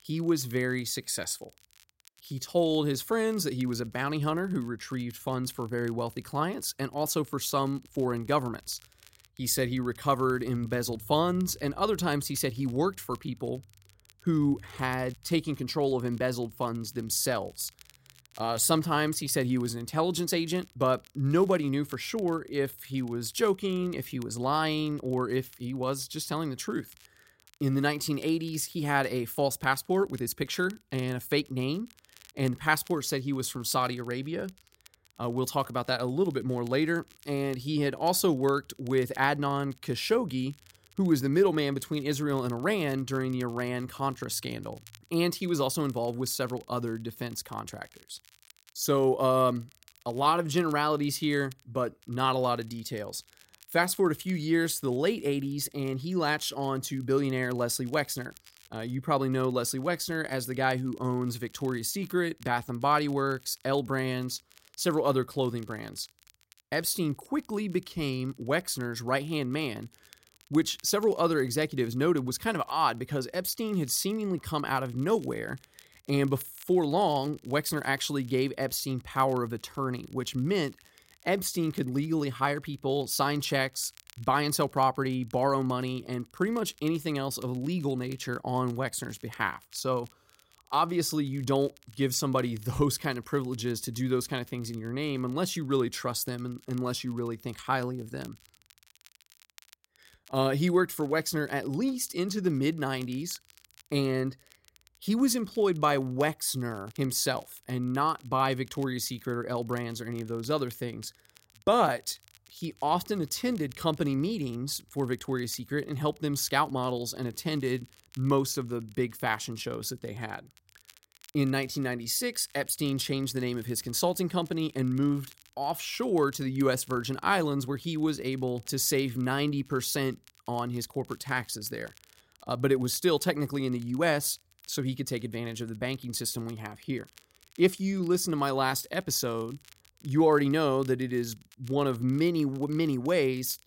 he was very successful. He told his friends that he was a bounty hunter who retrieved funds for very wealthy clients and also for some foreign governments. He said he recovered embezzled funds, and other times he said he worked for people. Who had taken control of embezzled funds themselves. Uh, sometimes he said he was an intelligence agent, but nobody knew for sure if he was joking, if he was lying, or if he was just telling the truth. In the 1980s, he had a false passport with his picture and a fake name, and the passport said he was from Saudi Arabia. Uh, we'll talk about that a little bit more later. And he had also worked with Adnan Khashoggi who was the middleman between israel and iran during the iran-contra scandal and he was also involved with several other defense contractors so um, a lot of generalities here but not a lot of details fast forward a few years to the late 80s and he latched on to billionaire leslie wexner uh, you probably know leslie wexner as the guy who owns victoria's secret bath and body works l brands several other clothing brands epstein quickly became wexner's right-hand man which several other executives noted was kind of odd because Epstein had seemingly come out of nowhere. And before long, Wexner actually gave Epstein power of attorney, which meant Epstein could legally hire people, sign checks, buy and sell property, borrow money, and pretty much anything else of a legal nature on Wexner's behalf. So obviously, you don't give somebody those kind of privileges to do those kind of things in your name unless you really trust them and unless you really think highly of them. Uh, he worked for Wexner at least into the mid 90s, and he was employed by Wexner himself and not by Victoria's Secret or L Brands or any of those other things. But he often attended company meetings for Victoria's Secret and helped them scout models and attended most of the big fashion shows that they had. In 1996, Epstein changed the name of his consulting company and moved. Offshore to the US Virgin Islands, where he was able to save 90% on his corporate taxes there. Uh, but it was still technically in the US, so he could take advantage of the banking system we have here. If you listen to my last episode, you already know that it is one of many, many ways